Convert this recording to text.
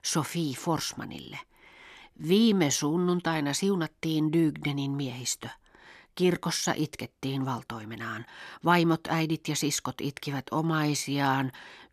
Sofie Forsmanille. Viime sunnuntaina siunattiin Dygdenin miehistö. Kirkossa itkettiin valtoimenaan. Vaimot, äidit ja siskot itkivät omaisiaan